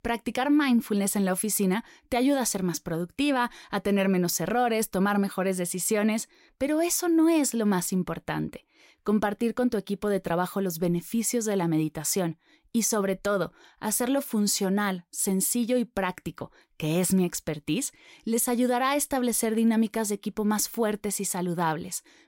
practicar mindfulness en la oficina te ayuda a ser más productiva, a tener menos errores, tomar mejores decisiones, pero eso no es lo más importante, compartir con tu equipo de trabajo los beneficios de la meditación y sobre todo, hacerlo funcional, sencillo y práctico, que es mi expertise, les ayudará a establecer dinámicas de equipo más fuertes y saludables,